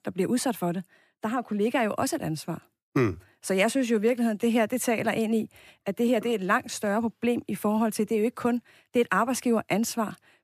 der bliver udsat for det. Der har kollegaer jo også et ansvar. Mm. Så jeg synes jo i virkeligheden, at det her, det taler ind i, at det her, det er et langt større problem i forhold til, det er jo ikke kun, det er et arbejdsgiveransvar,